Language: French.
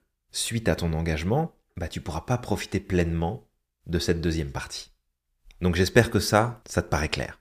suite à ton engagement, bah, tu pourras pas profiter pleinement de cette deuxième partie. Donc j'espère que ça, ça te paraît clair.